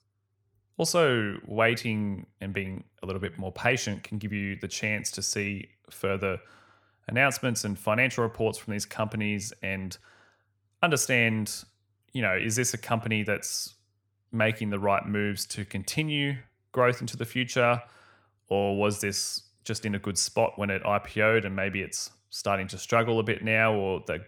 also waiting and being a little bit more patient can give you the chance to see further announcements and financial reports from these companies and understand you know is this a company that's making the right moves to continue growth into the future or was this just in a good spot when it IPO'd and maybe it's starting to struggle a bit now or the